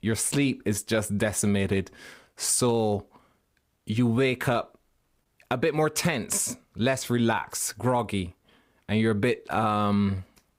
Your sleep is just decimated, so you wake up a bit more tense, less relaxed, groggy, and you're a bit, um,